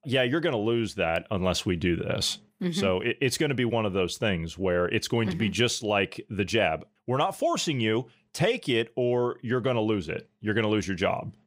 yeah, you're going to lose that unless we do this. Mm-hmm. So it, it's going to be one of those things where it's going mm-hmm. to be just like the jab. We're not forcing you. Take it, or you're going to lose it. You're going to lose your job